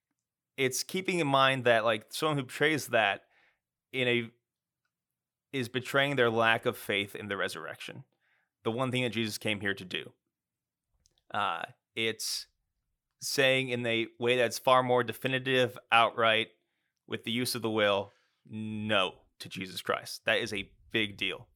It's keeping in mind that like someone who betrays that in a is betraying their lack of faith in the resurrection, the one thing that Jesus came here to do. Uh, it's saying in a way that's far more definitive, outright, with the use of the will, no to Jesus Christ. That is a big deal.